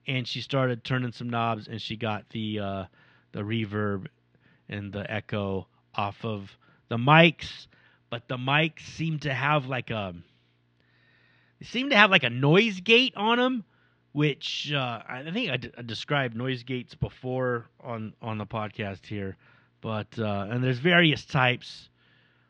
and she started turning some knobs and she got the uh the reverb and the echo off of the mics, but the mics seem to have like a. They seem to have like a noise gate on them, which uh, I think I, d- I described noise gates before on, on the podcast here. But uh, and there's various types.